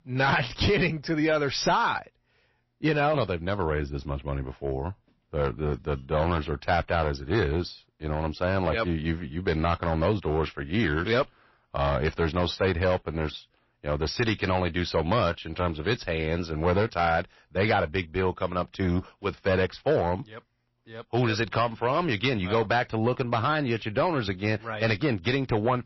not getting to the other side, you know, no, they've never raised this much money before. the The donors are tapped out as it is. You know what I'm saying? Like you've you've been knocking on those doors for years. Yep. Uh, if there's no state help and there's you know the city can only do so much in terms of its hands and where they're tied, they got a big bill coming up too with FedEx Forum. Yep. Yep. Who does it come from? Again, you oh. go back to looking behind you at your donors again right. And again, getting to